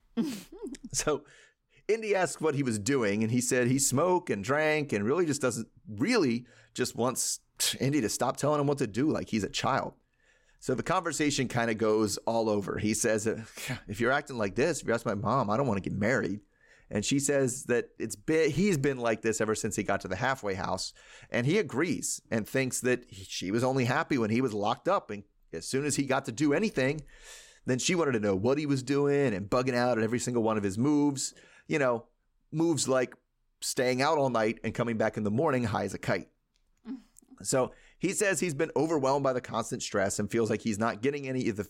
so Indy asked what he was doing, and he said he smoked and drank and really just doesn't really just wants Indy to stop telling him what to do like he's a child. So the conversation kind of goes all over. He says, If you're acting like this, if you ask my mom, I don't want to get married. And she says that it's been, he's been like this ever since he got to the halfway house. And he agrees and thinks that he, she was only happy when he was locked up. And as soon as he got to do anything, then she wanted to know what he was doing and bugging out at every single one of his moves you know moves like staying out all night and coming back in the morning high as a kite. Mm-hmm. So he says he's been overwhelmed by the constant stress and feels like he's not getting any of the